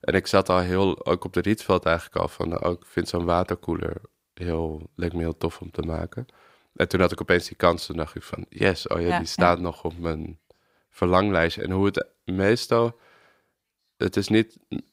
en ik zat al heel... Ook op de rietveld eigenlijk al van... Oh, ik vind zo'n waterkoeler heel... Lijkt me heel tof om te maken. En toen had ik opeens die kans. Toen dacht ik van... Yes, oh ja, ja. die staat ja. nog op mijn verlanglijst En hoe het meestal... Het is niet